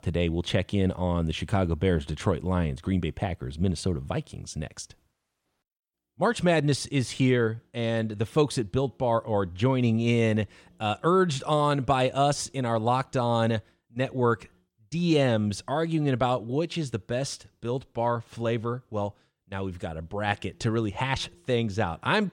today. We'll check in on the Chicago Bears, Detroit Lions, Green Bay Packers, Minnesota Vikings next. March Madness is here, and the folks at Built Bar are joining in, uh, urged on by us in our locked on network DMs, arguing about which is the best Built Bar flavor. Well, now we've got a bracket to really hash things out. I'm